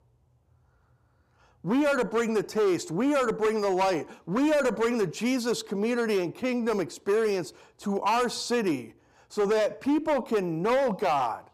We are to bring the taste. We are to bring the light. We are to bring the Jesus community and kingdom experience to our city so that people can know God,